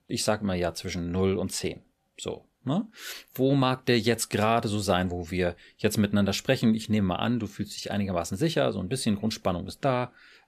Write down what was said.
Ich sag immer ja zwischen 0 und 10. So. Ne? Wo mag der jetzt gerade so sein, wo wir jetzt miteinander sprechen? Ich nehme mal an, du fühlst dich einigermaßen sicher, so ein bisschen Grundspannung ist da.